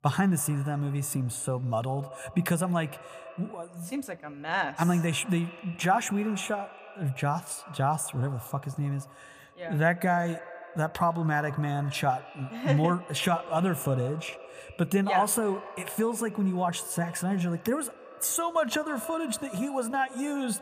behind the scenes of that movie seems so muddled because I'm like, seems like a mess. I'm like, they, they Josh Whedon shot or Joss, Joss, whatever the fuck his name is. Yeah, that guy, that problematic man shot more, shot other footage, but then yeah. also it feels like when you watch Saxon Island, you're like, there was so much other footage that he was not used.